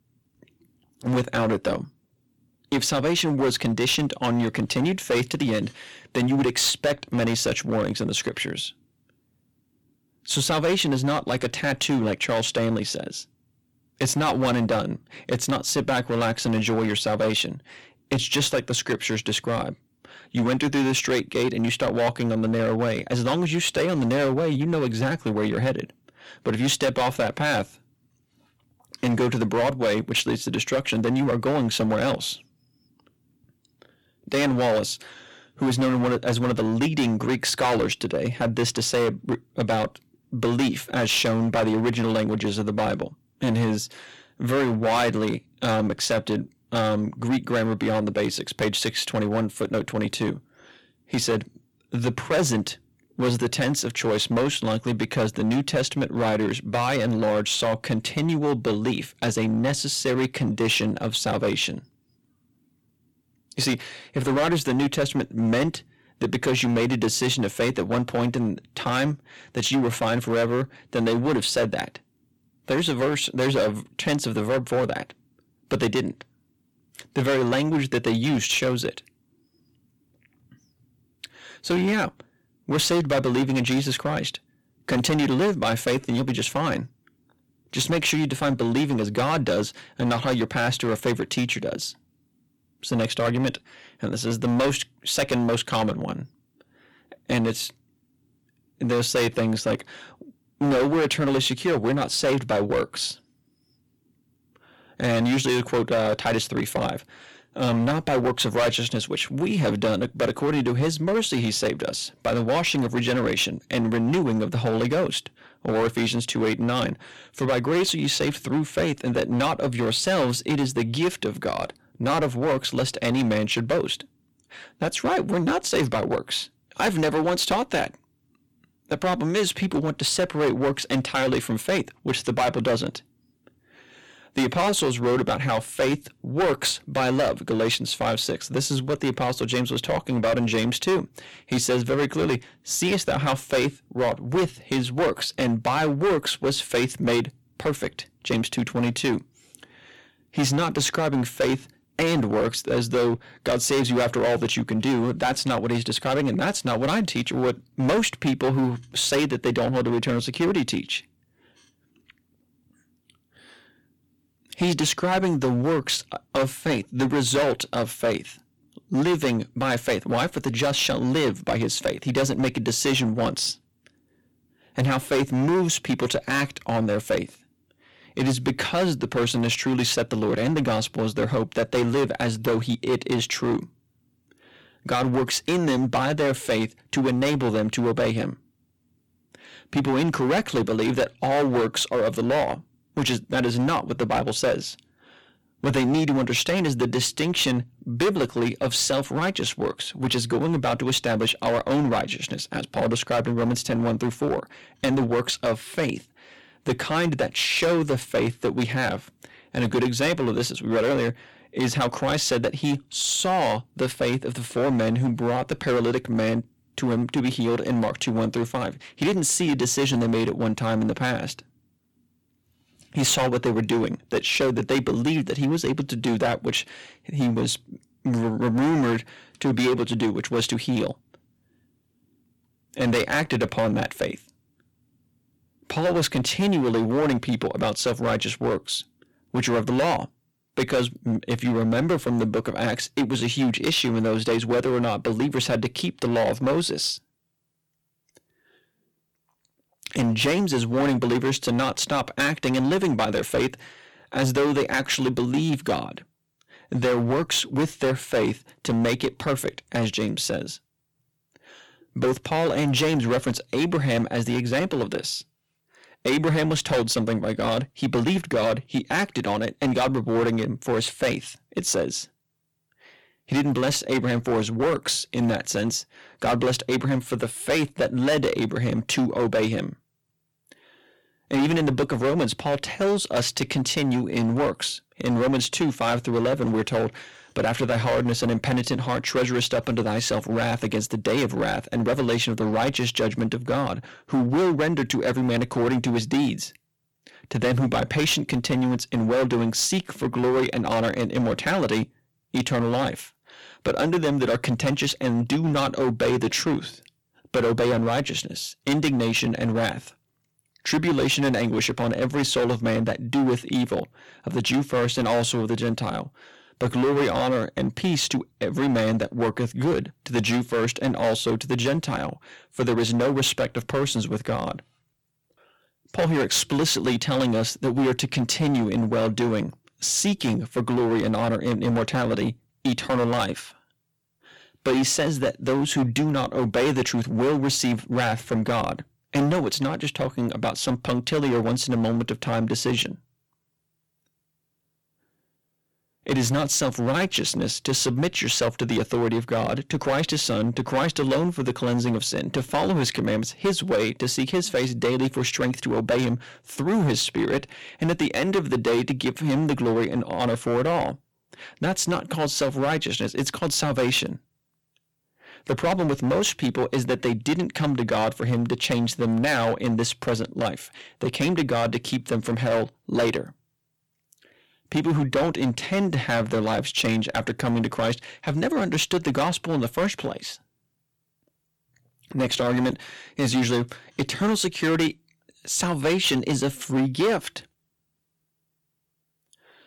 without it, though. If salvation was conditioned on your continued faith to the end, then you would expect many such warnings in the scriptures. So, salvation is not like a tattoo like Charles Stanley says. It's not one and done. It's not sit back, relax, and enjoy your salvation. It's just like the scriptures describe. You enter through the straight gate and you start walking on the narrow way. As long as you stay on the narrow way, you know exactly where you're headed but if you step off that path and go to the broadway which leads to destruction then you are going somewhere else dan wallace who is known as one of the leading greek scholars today had this to say about belief as shown by the original languages of the bible in his very widely um, accepted um, greek grammar beyond the basics page 621 footnote 22 he said the present Was the tense of choice most likely because the New Testament writers, by and large, saw continual belief as a necessary condition of salvation? You see, if the writers of the New Testament meant that because you made a decision of faith at one point in time that you were fine forever, then they would have said that. There's a verse, there's a tense of the verb for that, but they didn't. The very language that they used shows it. So, yeah. We're saved by believing in Jesus Christ. Continue to live by faith, and you'll be just fine. Just make sure you define believing as God does, and not how your pastor or favorite teacher does. It's the next argument, and this is the most second most common one. And it's they'll say things like, "No, we're eternally secure. We're not saved by works." And usually, they will quote uh, Titus 3.5. Um, not by works of righteousness, which we have done, but according to his mercy he saved us by the washing of regeneration and renewing of the holy ghost or ephesians two eight and nine for by grace are ye saved through faith, and that not of yourselves it is the gift of God, not of works, lest any man should boast that's right we're not saved by works i've never once taught that. The problem is people want to separate works entirely from faith, which the bible doesn't the apostles wrote about how faith works by love galatians 5.6 this is what the apostle james was talking about in james 2 he says very clearly seest thou how faith wrought with his works and by works was faith made perfect james 2.22 he's not describing faith and works as though god saves you after all that you can do that's not what he's describing and that's not what i teach or what most people who say that they don't hold to eternal security teach He's describing the works of faith, the result of faith, living by faith. Why? For the just shall live by his faith. He doesn't make a decision once. And how faith moves people to act on their faith. It is because the person has truly set the Lord and the gospel as their hope that they live as though he, it is true. God works in them by their faith to enable them to obey him. People incorrectly believe that all works are of the law. Which is, that is not what the Bible says. What they need to understand is the distinction biblically of self righteous works, which is going about to establish our own righteousness, as Paul described in Romans 10, 1 through 4, and the works of faith, the kind that show the faith that we have. And a good example of this, as we read earlier, is how Christ said that he saw the faith of the four men who brought the paralytic man to him to be healed in Mark 2, 1 through 5. He didn't see a decision they made at one time in the past. He saw what they were doing that showed that they believed that he was able to do that which he was r- rumored to be able to do, which was to heal. And they acted upon that faith. Paul was continually warning people about self righteous works, which are of the law. Because if you remember from the book of Acts, it was a huge issue in those days whether or not believers had to keep the law of Moses. And James is warning believers to not stop acting and living by their faith as though they actually believe God. Their works with their faith to make it perfect, as James says. Both Paul and James reference Abraham as the example of this. Abraham was told something by God. He believed God. He acted on it, and God rewarded him for his faith, it says. He didn't bless Abraham for his works in that sense, God blessed Abraham for the faith that led Abraham to obey him. And even in the book of Romans, Paul tells us to continue in works. In Romans 2, 5 through 11, we're told, But after thy hardness and impenitent heart treasurest up unto thyself wrath against the day of wrath, and revelation of the righteous judgment of God, who will render to every man according to his deeds. To them who by patient continuance in well doing seek for glory and honor and immortality, eternal life. But unto them that are contentious and do not obey the truth, but obey unrighteousness, indignation, and wrath. Tribulation and anguish upon every soul of man that doeth evil, of the Jew first and also of the Gentile. But glory, honor, and peace to every man that worketh good, to the Jew first and also to the Gentile, for there is no respect of persons with God. Paul here explicitly telling us that we are to continue in well doing, seeking for glory and honor and immortality, eternal life. But he says that those who do not obey the truth will receive wrath from God. And no, it's not just talking about some punctilious once in a moment of time decision. It is not self righteousness to submit yourself to the authority of God, to Christ his Son, to Christ alone for the cleansing of sin, to follow his commandments, his way, to seek his face daily for strength, to obey him through his Spirit, and at the end of the day to give him the glory and honor for it all. That's not called self righteousness, it's called salvation. The problem with most people is that they didn't come to God for Him to change them now in this present life. They came to God to keep them from hell later. People who don't intend to have their lives changed after coming to Christ have never understood the gospel in the first place. Next argument is usually eternal security, salvation is a free gift.